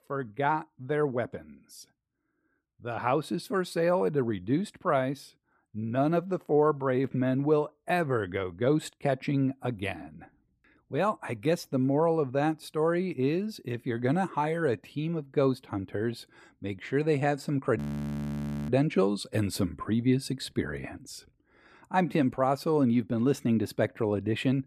forgot their weapons. The house is for sale at a reduced price. None of the four brave men will ever go ghost catching again. Well, I guess the moral of that story is if you're going to hire a team of ghost hunters, make sure they have some credentials and some previous experience. I'm Tim Prossel, and you've been listening to Spectral Edition.